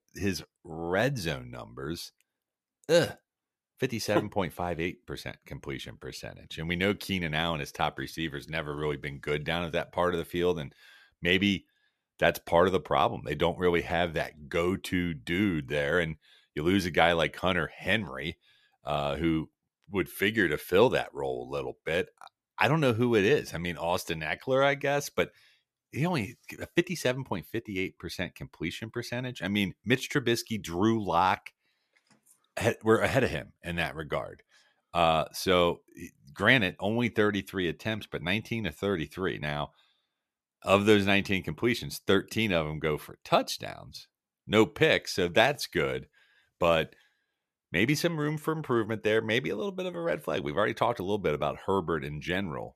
his red zone numbers, 57.58 percent completion percentage, and we know Keenan Allen, his top receiver, has never really been good down at that part of the field, and maybe. That's part of the problem. They don't really have that go-to dude there, and you lose a guy like Hunter Henry, uh, who would figure to fill that role a little bit. I don't know who it is. I mean, Austin Eckler, I guess, but he only a fifty-seven point fifty-eight percent completion percentage. I mean, Mitch Trubisky, Drew Lock, we're ahead of him in that regard. Uh, so, granted, only thirty-three attempts, but nineteen to thirty-three now. Of those 19 completions, 13 of them go for touchdowns, no picks. So that's good. But maybe some room for improvement there, maybe a little bit of a red flag. We've already talked a little bit about Herbert in general